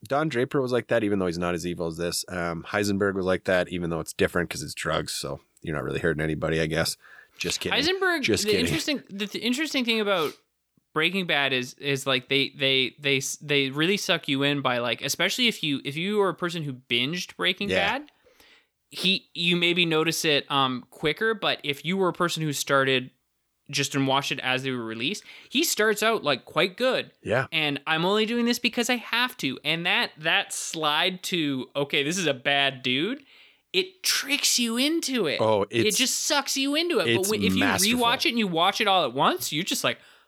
don draper was like that even though he's not as evil as this um, heisenberg was like that even though it's different because it's drugs so you're not really hurting anybody i guess just kidding heisenberg just kidding. The, interesting, the, the interesting thing about breaking bad is, is like they, they, they, they, they really suck you in by like especially if you if you were a person who binged breaking yeah. bad he, you maybe notice it um quicker but if you were a person who started just and watch it as they were released. He starts out like quite good. Yeah, and I'm only doing this because I have to. And that that slide to okay, this is a bad dude. It tricks you into it. Oh, it's, it just sucks you into it. But if masterful. you rewatch it and you watch it all at once, you're just like,